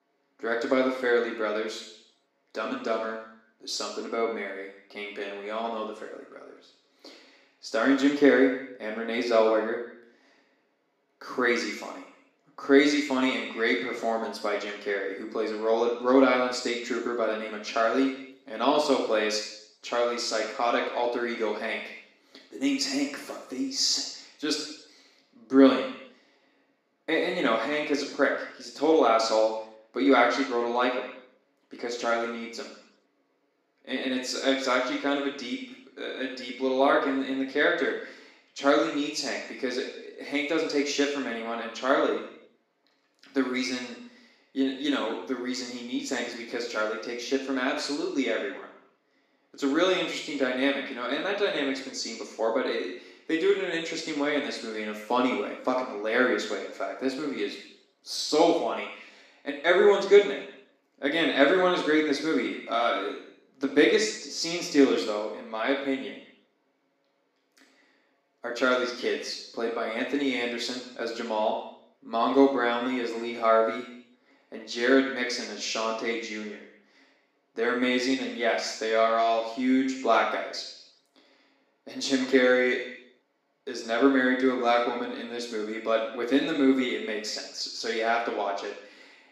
Directed by the Fairley Brothers. Dumb and Dumber. There's something about Mary. Kingpin. We all know the Fairley Brothers. Starring Jim Carrey and Renee Zellweger. Crazy funny. Crazy funny and great performance by Jim Carrey, who plays a role at Rhode Island State Trooper by the name of Charlie and also plays Charlie's psychotic alter ego, Hank. The name's Hank. Fuck face. Just brilliant. And, And you know, Hank is a prick, he's a total asshole. But you actually grow to like him, because Charlie needs him, and it's, it's actually kind of a deep a deep little arc in in the character. Charlie needs Hank because Hank doesn't take shit from anyone, and Charlie, the reason you know the reason he needs Hank is because Charlie takes shit from absolutely everyone. It's a really interesting dynamic, you know, and that dynamic's been seen before, but it, they do it in an interesting way in this movie, in a funny way, fucking hilarious way. In fact, this movie is so funny. And everyone's good in it. Again, everyone is great in this movie. Uh, the biggest scene stealers, though, in my opinion, are Charlie's kids, played by Anthony Anderson as Jamal, Mongo Brownlee as Lee Harvey, and Jared Mixon as Shantae Jr. They're amazing, and yes, they are all huge black guys. And Jim Carrey is never married to a black woman in this movie, but within the movie, it makes sense. So you have to watch it.